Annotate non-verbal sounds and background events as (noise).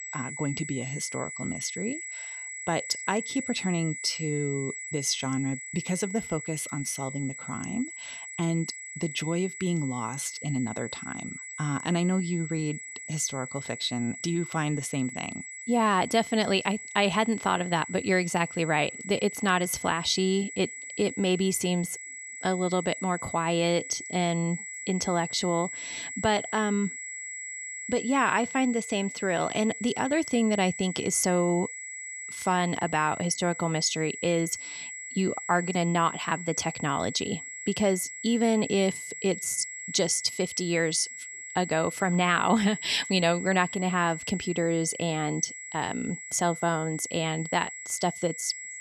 uh, going to be a historical mystery, but I keep returning to this genre because of the focus on solving the crime and the joy of being lost in another time. Uh, and I know you read historical fiction. Do you find the same thing? Yeah, definitely. I, I hadn't thought of that, but you're exactly right. It's not as flashy. It it maybe seems a little bit more quiet and intellectual. But um but yeah, I find the same thrill. And the other thing that I think is so fun about historical mystery is you are going to not have the technology because even if it's just 50 years ago from now (laughs) you know we're not going to have computers and um, cell phones and that stuff that's